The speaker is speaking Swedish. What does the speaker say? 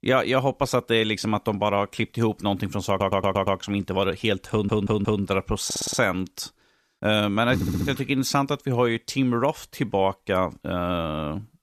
ja, jag hoppas att det är liksom att de bara har klippt ihop någonting från saker som inte var helt hundra procent. Uh, mm. Men jag tycker det är intressant att vi har ju Tim Roth tillbaka,